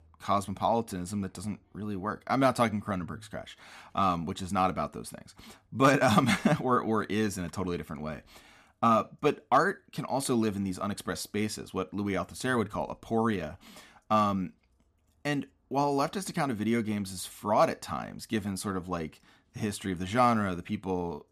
Cosmopolitanism that doesn't really work. I'm not talking Cronenberg's Crash, um, which is not about those things, but um, or, or is in a totally different way. Uh, but art can also live in these unexpressed spaces, what Louis Althusser would call aporia. Um, and while a leftist account of video games is fraught at times, given sort of like the history of the genre, the people,